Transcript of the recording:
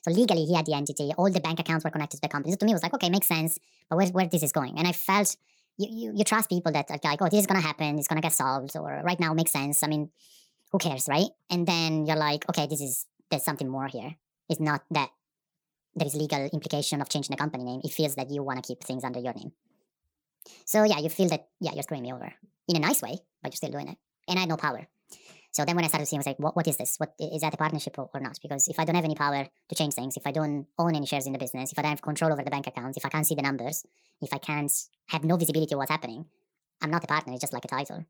So legally, he had the entity. All the bank accounts were connected to the company. So to me, it was like, okay, makes sense. But where, where this is going? And I felt you you you trust people that are like, oh, this is gonna happen, it's gonna get solved, or right now it makes sense. I mean, who cares, right? And then you're like, okay, this is there's something more here. It's not that there is legal implication of changing the company name. It feels that you wanna keep things under your name. So yeah, you feel that yeah, you're screwing me over in a nice way. But you're still doing it. And I had no power. So then when I started seeing, see, I was like, what, what is this? What is that a partnership or, or not? Because if I don't have any power to change things, if I don't own any shares in the business, if I don't have control over the bank accounts, if I can't see the numbers, if I can't have no visibility of what's happening, I'm not a partner. It's just like a title.